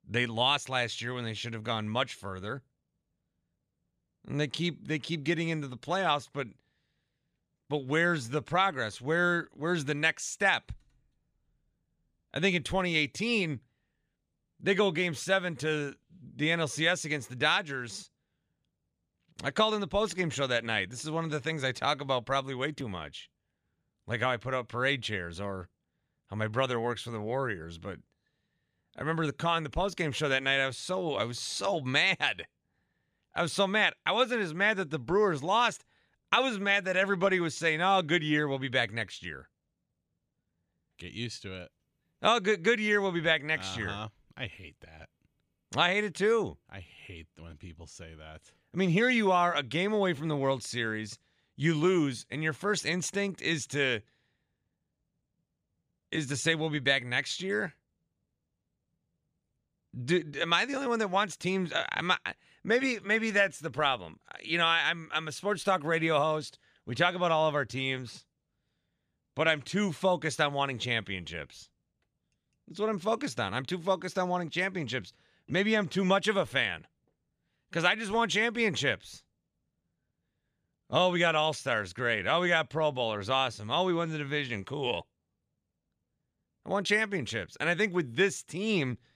They lost last year when they should have gone much further. And they keep they keep getting into the playoffs but but where's the progress? Where where's the next step? I think in 2018 they go game 7 to the NLCS against the Dodgers. I called in the post game show that night. This is one of the things I talk about probably way too much. Like how I put up parade chairs or how my brother works for the Warriors, but I remember the con, the post game show that night. I was so, I was so mad. I was so mad. I wasn't as mad that the Brewers lost. I was mad that everybody was saying, oh, good year. We'll be back next year. Get used to it. Oh, good. Good year. We'll be back next uh-huh. year. I hate that. I hate it too. I hate when people say that. I mean, here you are a game away from the world series. You lose. And your first instinct is to, is to say, we'll be back next year. Do, am I the only one that wants teams? Uh, am I, maybe, maybe that's the problem. You know, I, I'm I'm a sports talk radio host. We talk about all of our teams, but I'm too focused on wanting championships. That's what I'm focused on. I'm too focused on wanting championships. Maybe I'm too much of a fan because I just want championships. Oh, we got all stars, great. Oh, we got Pro Bowlers, awesome. Oh, we won the division, cool. I want championships, and I think with this team.